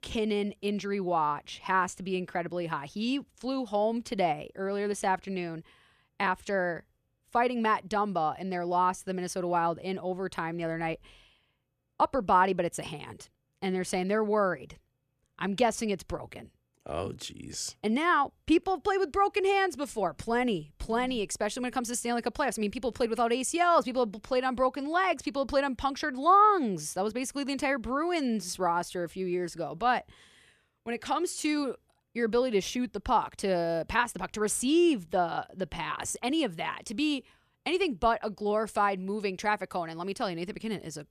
injury watch has to be incredibly high he flew home today earlier this afternoon after fighting Matt Dumba in their loss to the Minnesota Wild in overtime the other night upper body but it's a hand and they're saying they're worried i'm guessing it's broken Oh geez! And now people have played with broken hands before, plenty, plenty. Especially when it comes to Stanley Cup playoffs. I mean, people have played without ACLs. People have played on broken legs. People have played on punctured lungs. That was basically the entire Bruins roster a few years ago. But when it comes to your ability to shoot the puck, to pass the puck, to receive the the pass, any of that, to be anything but a glorified moving traffic cone, and let me tell you, Nathan McKinnon is a,